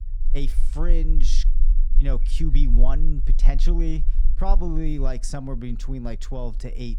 a fringe, you know, QB one potentially. Probably like somewhere between like twelve to